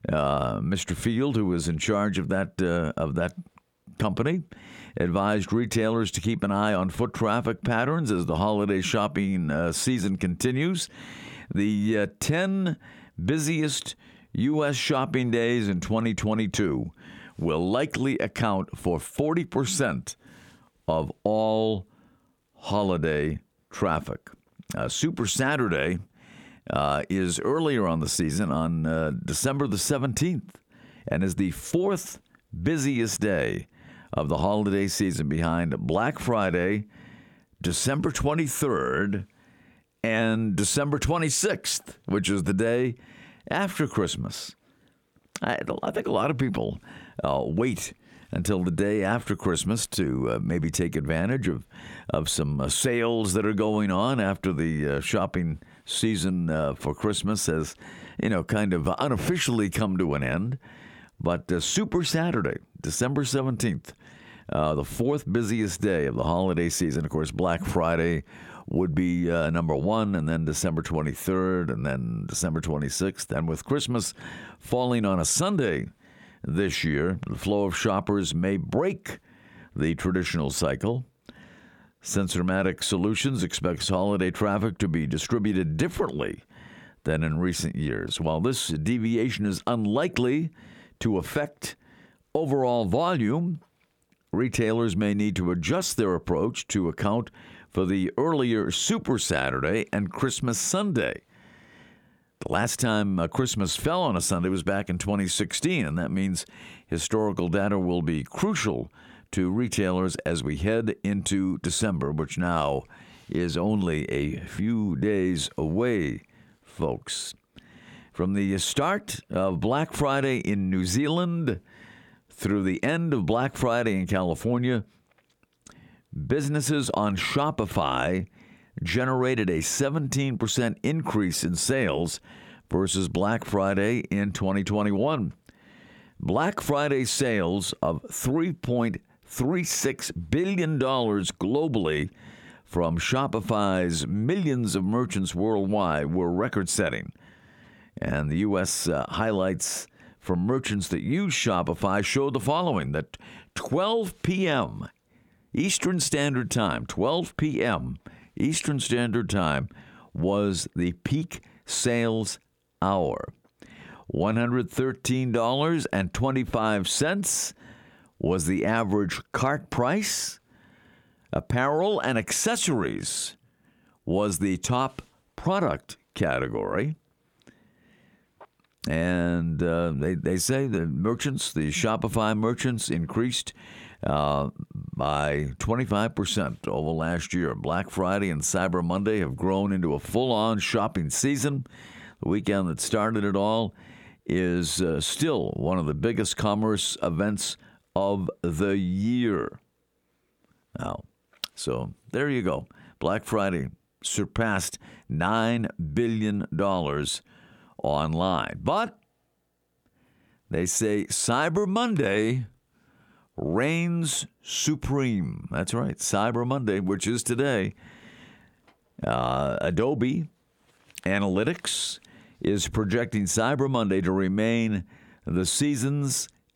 mr field who was in charge of that, uh, of that company Advised retailers to keep an eye on foot traffic patterns as the holiday shopping uh, season continues. The uh, 10 busiest U.S. shopping days in 2022 will likely account for 40% of all holiday traffic. Uh, Super Saturday uh, is earlier on the season, on uh, December the 17th, and is the fourth busiest day. Of the holiday season behind Black Friday, December twenty third and December twenty sixth, which is the day after Christmas, I, I think a lot of people uh, wait until the day after Christmas to uh, maybe take advantage of of some uh, sales that are going on after the uh, shopping season uh, for Christmas has, you know, kind of unofficially come to an end. But uh, Super Saturday, December seventeenth. Uh, the fourth busiest day of the holiday season. Of course, Black Friday would be uh, number one, and then December 23rd, and then December 26th. And with Christmas falling on a Sunday this year, the flow of shoppers may break the traditional cycle. SensorMatic Solutions expects holiday traffic to be distributed differently than in recent years. While this deviation is unlikely to affect overall volume, retailers may need to adjust their approach to account for the earlier super saturday and christmas sunday the last time christmas fell on a sunday was back in 2016 that means historical data will be crucial to retailers as we head into december which now is only a few days away folks from the start of black friday in new zealand through the end of Black Friday in California, businesses on Shopify generated a 17% increase in sales versus Black Friday in 2021. Black Friday sales of $3.36 billion globally from Shopify's millions of merchants worldwide were record setting. And the U.S. Uh, highlights. From merchants that use Shopify, show the following that 12 p.m. Eastern Standard Time, 12 p.m. Eastern Standard Time was the peak sales hour. $113.25 was the average cart price. Apparel and accessories was the top product category. And uh, they, they say the merchants, the Shopify merchants, increased uh, by 25% over last year. Black Friday and Cyber Monday have grown into a full on shopping season. The weekend that started it all is uh, still one of the biggest commerce events of the year. Wow. So there you go. Black Friday surpassed $9 billion. Online. But they say Cyber Monday reigns supreme. That's right, Cyber Monday, which is today. Uh, Adobe Analytics is projecting Cyber Monday to remain the season's